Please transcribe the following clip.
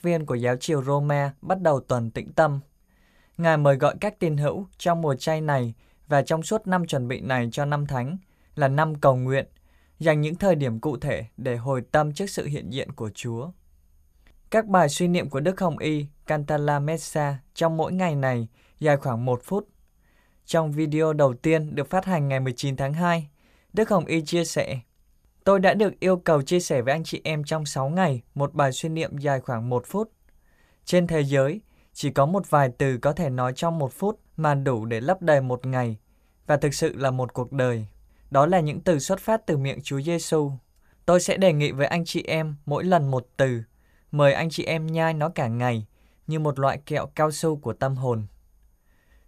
viên của giáo triều Roma bắt đầu tuần tĩnh tâm. Ngài mời gọi các tín hữu trong mùa chay này và trong suốt năm chuẩn bị này cho năm thánh là năm cầu nguyện, dành những thời điểm cụ thể để hồi tâm trước sự hiện diện của Chúa. Các bài suy niệm của Đức Hồng Y Cantala Messa, trong mỗi ngày này dài khoảng một phút. Trong video đầu tiên được phát hành ngày 19 tháng 2, Đức Hồng Y chia sẻ Tôi đã được yêu cầu chia sẻ với anh chị em trong 6 ngày một bài suy niệm dài khoảng 1 phút. Trên thế giới, chỉ có một vài từ có thể nói trong 1 phút mà đủ để lấp đầy một ngày và thực sự là một cuộc đời. Đó là những từ xuất phát từ miệng Chúa Giêsu. Tôi sẽ đề nghị với anh chị em mỗi lần một từ, mời anh chị em nhai nó cả ngày như một loại kẹo cao su của tâm hồn.